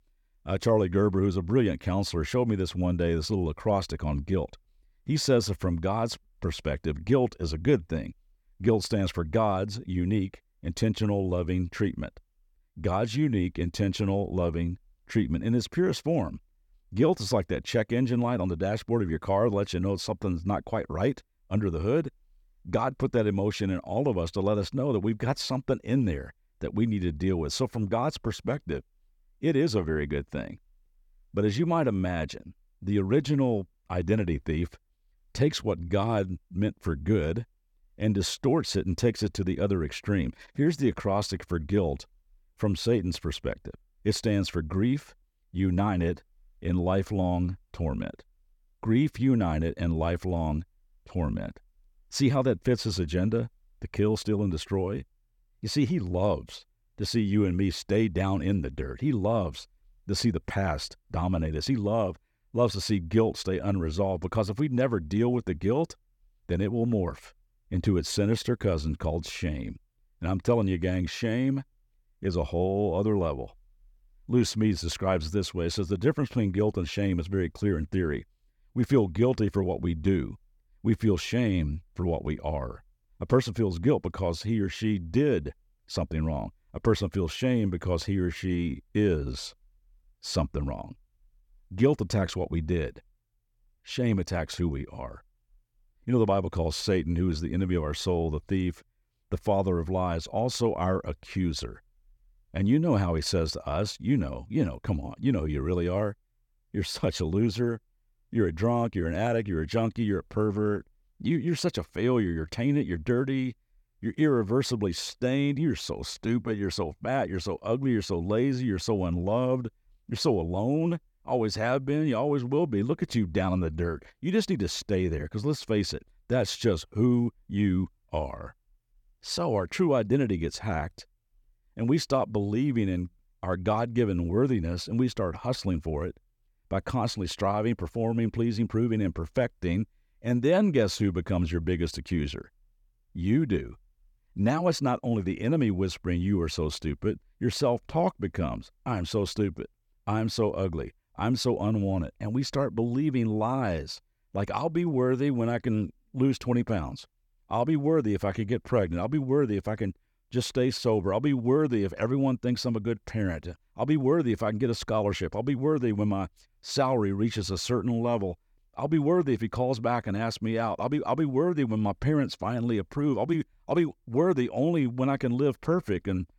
Uh, Charlie Gerber, who's a brilliant counselor, showed me this one day, this little acrostic on guilt. He says that from God's perspective, guilt is a good thing. Guilt stands for God's unique. Intentional loving treatment. God's unique intentional loving treatment in its purest form. Guilt is like that check engine light on the dashboard of your car that lets you know something's not quite right under the hood. God put that emotion in all of us to let us know that we've got something in there that we need to deal with. So from God's perspective, it is a very good thing. But as you might imagine, the original identity thief takes what God meant for good and distorts it and takes it to the other extreme here's the acrostic for guilt from satan's perspective it stands for grief united in lifelong torment grief united in lifelong torment see how that fits his agenda the kill steal and destroy you see he loves to see you and me stay down in the dirt he loves to see the past dominate us he loves loves to see guilt stay unresolved because if we never deal with the guilt then it will morph into its sinister cousin called shame. And I'm telling you, gang, shame is a whole other level. Lou Smeads describes it this way, it says the difference between guilt and shame is very clear in theory. We feel guilty for what we do. We feel shame for what we are. A person feels guilt because he or she did something wrong. A person feels shame because he or she is something wrong. Guilt attacks what we did. Shame attacks who we are. You know, the Bible calls Satan, who is the enemy of our soul, the thief, the father of lies, also our accuser. And you know how he says to us, you know, you know, come on, you know who you really are. You're such a loser. You're a drunk. You're an addict. You're a junkie. You're a pervert. You, you're such a failure. You're tainted. You're dirty. You're irreversibly stained. You're so stupid. You're so fat. You're so ugly. You're so lazy. You're so unloved. You're so alone. Always have been, you always will be. Look at you down in the dirt. You just need to stay there because let's face it, that's just who you are. So our true identity gets hacked, and we stop believing in our God given worthiness and we start hustling for it by constantly striving, performing, pleasing, proving, and perfecting. And then guess who becomes your biggest accuser? You do. Now it's not only the enemy whispering, You are so stupid. Your self talk becomes, I'm so stupid. I'm so ugly i'm so unwanted and we start believing lies like i'll be worthy when i can lose 20 pounds i'll be worthy if i can get pregnant i'll be worthy if i can just stay sober i'll be worthy if everyone thinks i'm a good parent i'll be worthy if i can get a scholarship i'll be worthy when my salary reaches a certain level i'll be worthy if he calls back and asks me out i'll be, I'll be worthy when my parents finally approve I'll be, I'll be worthy only when i can live perfect and